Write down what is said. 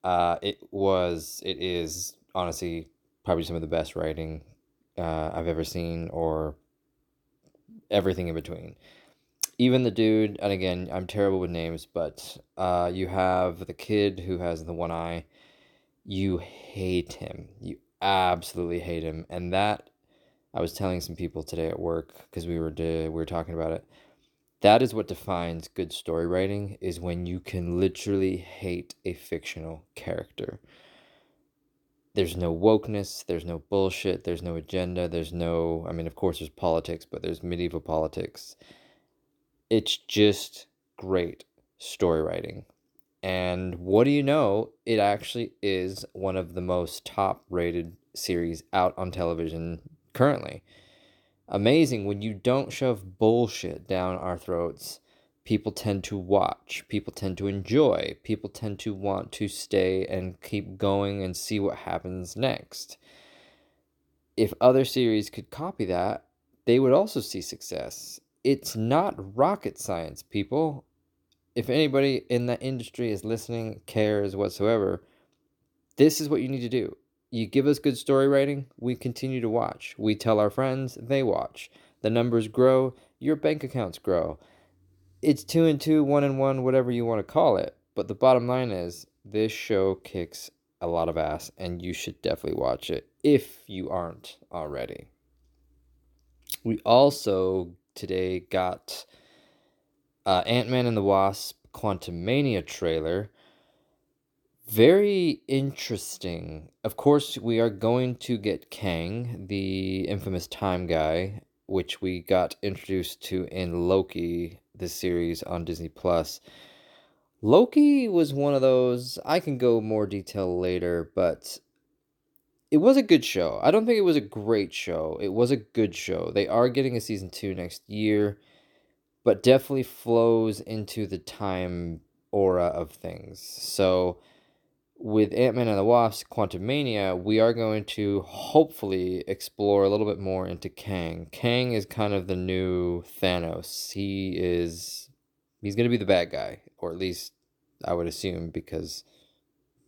it was, it is, honestly, probably some of the best writing uh, I've ever seen, or everything in between. Even the dude, and again, I'm terrible with names, but uh, you have the kid who has the one eye, you hate him. You absolutely hate him, and that is... I was telling some people today at work because we were de- we were talking about it. That is what defines good story writing: is when you can literally hate a fictional character. There's no wokeness. There's no bullshit. There's no agenda. There's no. I mean, of course, there's politics, but there's medieval politics. It's just great story writing, and what do you know? It actually is one of the most top-rated series out on television. Currently, amazing when you don't shove bullshit down our throats. People tend to watch, people tend to enjoy, people tend to want to stay and keep going and see what happens next. If other series could copy that, they would also see success. It's not rocket science, people. If anybody in that industry is listening, cares whatsoever, this is what you need to do. You give us good story writing, we continue to watch. We tell our friends, they watch. The numbers grow, your bank accounts grow. It's two and two, one and one, whatever you want to call it. But the bottom line is this show kicks a lot of ass, and you should definitely watch it if you aren't already. We also today got uh, Ant Man and the Wasp Quantumania trailer very interesting of course we are going to get kang the infamous time guy which we got introduced to in loki the series on disney plus loki was one of those i can go more detail later but it was a good show i don't think it was a great show it was a good show they are getting a season 2 next year but definitely flows into the time aura of things so with Ant Man and the Wasp Quantum Mania, we are going to hopefully explore a little bit more into Kang. Kang is kind of the new Thanos. He is. He's going to be the bad guy, or at least I would assume, because.